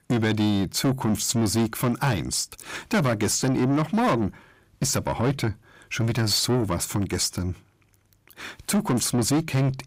Über die Zukunftsmusik von einst. Da war gestern eben noch morgen, ist aber heute schon wieder sowas von gestern. Zukunftsmusik hängt